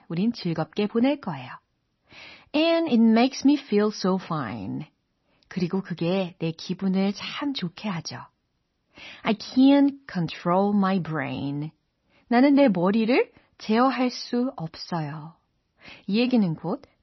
우린 즐겁게 보낼 거예요. And it makes me feel so fine. 그리고 그게 내 기분을 참 좋게 하죠. I can't control my brain. 나는 내 머리를 제어할 수 없어요. 이 얘기는